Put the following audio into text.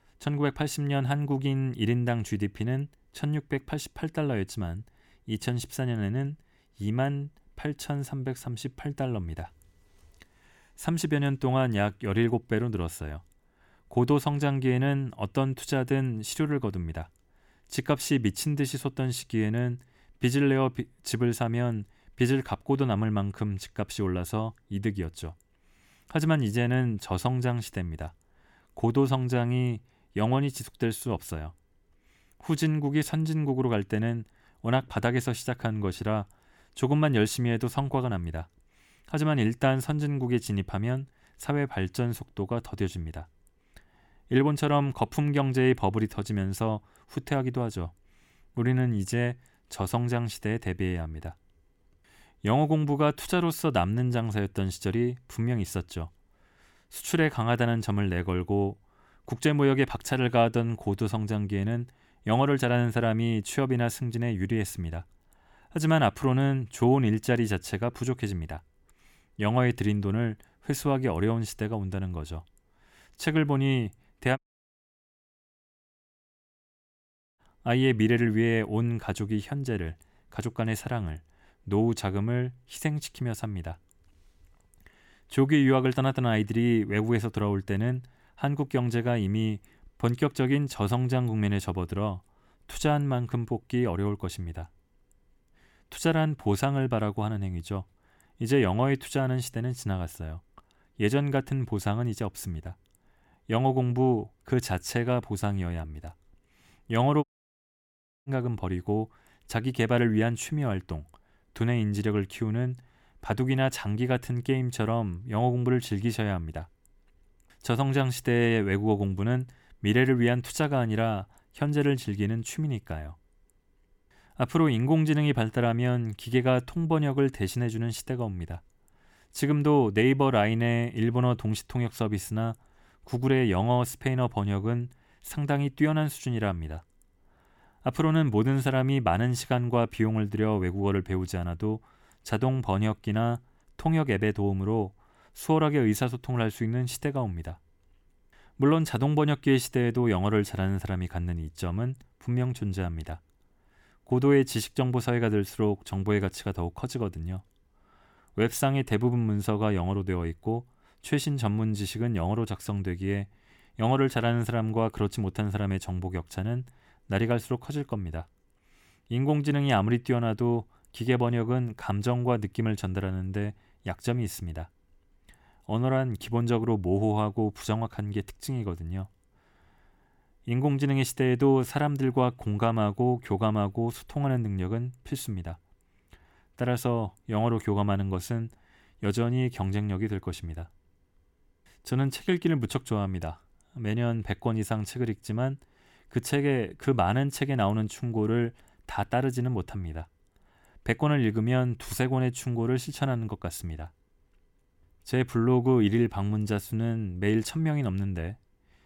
1980년 한국인 1인당 GDP는 1688달러였지만 2014년에는 28338달러입니다. 30여 년 동안 약 17배로 늘었어요. 고도 성장기에는 어떤 투자든 실료를 거둡니다. 집값이 미친 듯이 솟던 시기에는 빚을 내어 집을 사면 빚을 갚고도 남을 만큼 집값이 올라서 이득이었죠. 하지만 이제는 저성장 시대입니다. 고도 성장이 영원히 지속될 수 없어요. 후진국이 선진국으로 갈 때는 워낙 바닥에서 시작한 것이라 조금만 열심히 해도 성과가 납니다. 하지만 일단 선진국에 진입하면 사회 발전 속도가 더뎌집니다. 일본처럼 거품 경제의 버블이 터지면서 후퇴하기도 하죠. 우리는 이제 저성장 시대에 대비해야 합니다. 영어 공부가 투자로서 남는 장사였던 시절이 분명 있었죠. 수출에 강하다는 점을 내걸고 국제무역에 박차를 가하던 고두성장기에는 영어를 잘하는 사람이 취업이나 승진에 유리했습니다. 하지만 앞으로는 좋은 일자리 자체가 부족해집니다. 영어에 들인 돈을 회수하기 어려운 시대가 온다는 거죠. 책을 보니 대한민국의 아이의 미래를 위해 온 가족이 현재를, 가족 간의 사랑을, 노후 자금을 희생시키며 삽니다. 조기 유학을 떠났던 아이들이 외국에서 돌아올 때는 한국 경제가 이미 본격적인 저성장 국면에 접어들어 투자한 만큼 뽑기 어려울 것입니다. 투자란 보상을 바라고 하는 행위죠. 이제 영어에 투자하는 시대는 지나갔어요. 예전 같은 보상은 이제 없습니다. 영어 공부 그 자체가 보상이어야 합니다. 영어로 생각은 버리고 자기 개발을 위한 취미 활동, 뇌의 인지력을 키우는 바둑이나 장기 같은 게임처럼 영어 공부를 즐기셔야 합니다. 저성장 시대의 외국어 공부는 미래를 위한 투자가 아니라 현재를 즐기는 취미니까요. 앞으로 인공지능이 발달하면 기계가 통번역을 대신해 주는 시대가 옵니다. 지금도 네이버 라인의 일본어 동시통역 서비스나 구글의 영어 스페인어 번역은 상당히 뛰어난 수준이라 합니다. 앞으로는 모든 사람이 많은 시간과 비용을 들여 외국어를 배우지 않아도 자동 번역기나 통역 앱의 도움으로 수월하게 의사소통을 할수 있는 시대가 옵니다. 물론 자동 번역기의 시대에도 영어를 잘하는 사람이 갖는 이점은 분명 존재합니다. 고도의 지식정보 사회가 될수록 정보의 가치가 더욱 커지거든요. 웹상의 대부분 문서가 영어로 되어 있고 최신 전문 지식은 영어로 작성되기에 영어를 잘하는 사람과 그렇지 못한 사람의 정보 격차는 날이 갈수록 커질 겁니다. 인공지능이 아무리 뛰어나도 기계 번역은 감정과 느낌을 전달하는데 약점이 있습니다. 언어란 기본적으로 모호하고 부정확한 게 특징이거든요. 인공지능의 시대에도 사람들과 공감하고 교감하고 소통하는 능력은 필수입니다. 따라서 영어로 교감하는 것은 여전히 경쟁력이 될 것입니다. 저는 책 읽기를 무척 좋아합니다. 매년 100권 이상 책을 읽지만 그 책에 그 많은 책에 나오는 충고를 다 따르지는 못합니다. 100권을 읽으면 두세권의 충고를 실천하는 것 같습니다. 제 블로그 1일 방문자 수는 매일 1,000명이 넘는데,